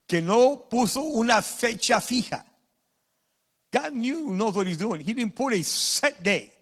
que no puso una fecha fija. God knew knows what he's doing. He didn't put a set day.